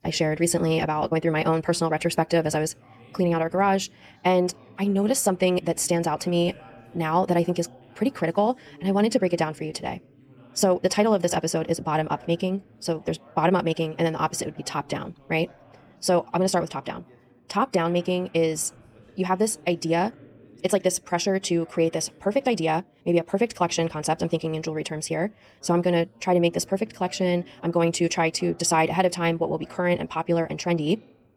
I shared recently about going through my own personal retrospective as I was cleaning out our garage. And I noticed something that stands out to me now that I think is pretty critical. And I wanted to break it down for you today. So, the title of this episode is Bottom Up Making. So, there's Bottom up making, and then the opposite would be top down, right? So I'm gonna start with top down. Top down making is you have this idea. It's like this pressure to create this perfect idea, maybe a perfect collection concept. I'm thinking in jewelry terms here. So I'm gonna try to make this perfect collection. I'm going to try to decide ahead of time what will be current and popular and trendy